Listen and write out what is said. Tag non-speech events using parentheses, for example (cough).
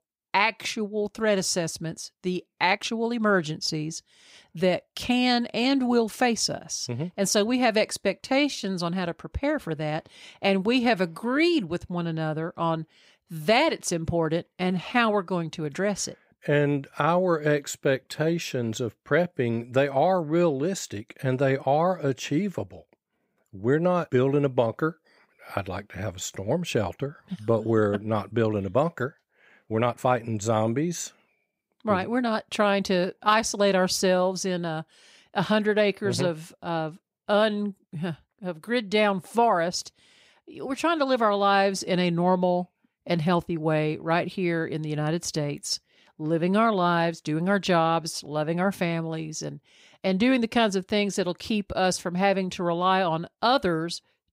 actual threat assessments the actual emergencies that can and will face us mm-hmm. and so we have expectations on how to prepare for that and we have agreed with one another on that it's important and how we're going to address it and our expectations of prepping they are realistic and they are achievable we're not building a bunker i'd like to have a storm shelter but we're (laughs) not building a bunker we're not fighting zombies. Right. We're not trying to isolate ourselves in a, a hundred acres mm-hmm. of, of, un, of grid down forest. We're trying to live our lives in a normal and healthy way right here in the United States, living our lives, doing our jobs, loving our families, and, and doing the kinds of things that'll keep us from having to rely on others